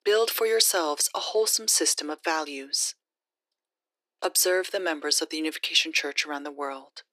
Build for yourselves a wholesome system of values. Observe the members of the Unification Church around the world.